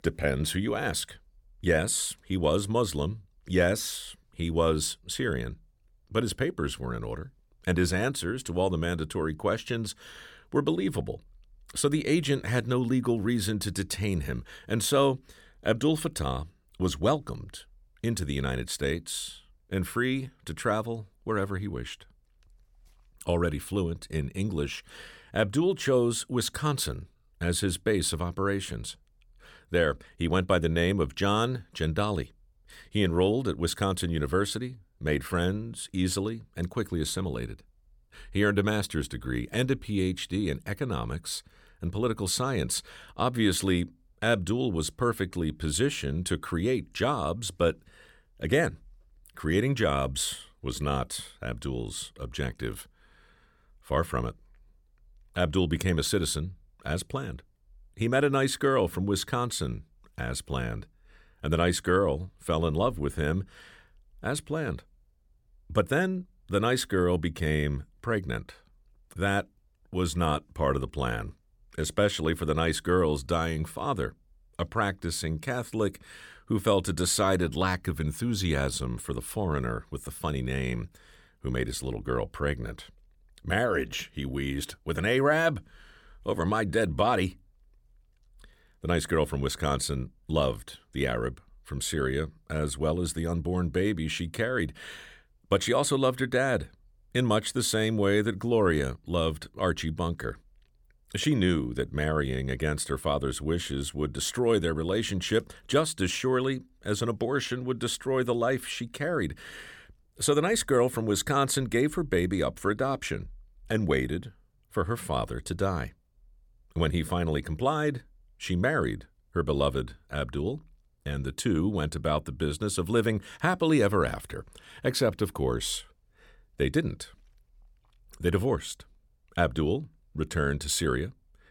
Depends who you ask. Yes, he was Muslim. Yes, he was Syrian. But his papers were in order and his answers to all the mandatory questions were believable so the agent had no legal reason to detain him and so abdul fatah was welcomed into the united states and free to travel wherever he wished already fluent in english abdul chose wisconsin as his base of operations there he went by the name of john jendali he enrolled at wisconsin university Made friends easily and quickly assimilated. He earned a master's degree and a PhD in economics and political science. Obviously, Abdul was perfectly positioned to create jobs, but again, creating jobs was not Abdul's objective. Far from it. Abdul became a citizen as planned. He met a nice girl from Wisconsin as planned, and the nice girl fell in love with him. As planned. But then the nice girl became pregnant. That was not part of the plan, especially for the nice girl's dying father, a practicing Catholic who felt a decided lack of enthusiasm for the foreigner with the funny name who made his little girl pregnant. Marriage, he wheezed, with an Arab over my dead body. The nice girl from Wisconsin loved the Arab. From Syria, as well as the unborn baby she carried. But she also loved her dad in much the same way that Gloria loved Archie Bunker. She knew that marrying against her father's wishes would destroy their relationship just as surely as an abortion would destroy the life she carried. So the nice girl from Wisconsin gave her baby up for adoption and waited for her father to die. When he finally complied, she married her beloved Abdul. And the two went about the business of living happily ever after. Except, of course, they didn't. They divorced. Abdul returned to Syria.